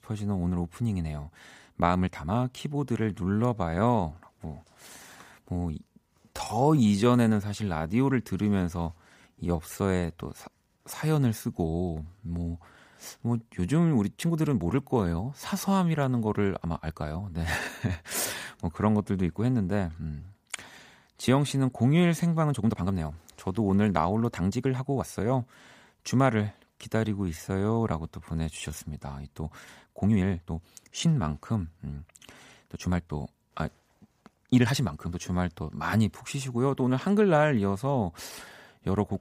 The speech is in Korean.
오늘 오프닝이네요. 마음을 담아 키보드를 눌러봐요. 뭐, 뭐더 이전에는 사실 라디오를 들으면서 엽서에 또 사, 연을 쓰고, 뭐, 뭐, 요즘 우리 친구들은 모를 거예요. 사소함이라는 거를 아마 알까요? 네. 뭐, 그런 것들도 있고 했는데, 음. 지영씨는 공휴일 생방은 조금 더 반갑네요. 저도 오늘 나 홀로 당직을 하고 왔어요. 주말을 기다리고 있어요. 라고 또 보내주셨습니다. 또 공휴일, 또쉰 만큼, 또 주말 또, 주말도, 아, 일을 하신 만큼, 또 주말 또 많이 푹 쉬시고요. 또 오늘 한글날 이어서 여러